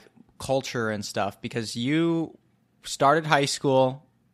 culture and stuff because you started high school